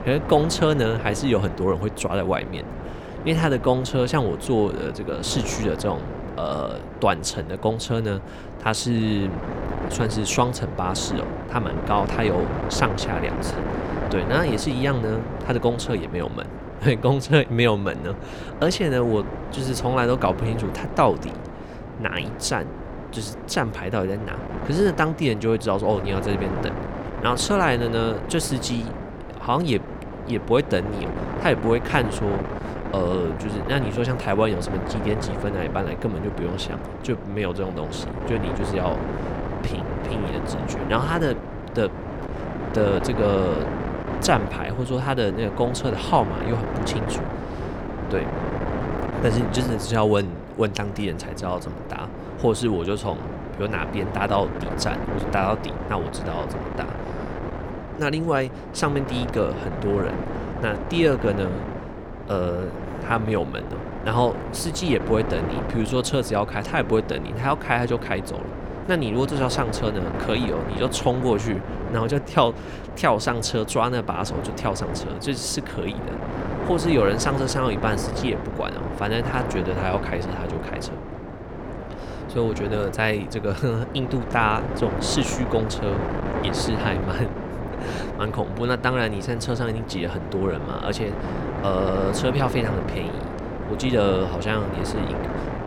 是公车呢，还是有很多人会抓在外面因为他的公车，像我坐的这个市区的这种呃短程的公车呢，它是算是双层巴士哦，它蛮高，它有上下两层。对，那也是一样呢，他的公车也没有门，公车也没有门呢。而且呢，我就是从来都搞不清楚它到底哪一站，就是站牌到底在哪。可是呢，当地人就会知道说，哦，你要在这边等。然后车来了呢，这司机好像也也不会等你哦，他也不会看说。呃，就是那你说像台湾有什么几点几分哪一般来根本就不用想，就没有这种东西。就你就是要凭凭你的直觉，然后他的的的这个站牌或者说他的那个公车的号码又很不清楚，对。但是你真的是要问问当地人才知道怎么搭，或是我就从比如哪边搭到底站，我就搭到底，那我知道怎么搭。那另外上面第一个很多人，那第二个呢？呃，他没有门哦、喔，然后司机也不会等你。比如说车子要开，他也不会等你，他要开他就开走了。那你如果这时候上车呢，可以哦、喔，你就冲过去，然后就跳跳上车，抓那把手就跳上车，这、就是可以的。或是有人上车上到一半，司机也不管哦、喔，反正他觉得他要开车他就开车。所以我觉得在这个印度搭这种市区公车也是还蛮蛮恐怖。那当然，你在车上已经挤了很多人嘛，而且。呃，车票非常的便宜，我记得好像也是一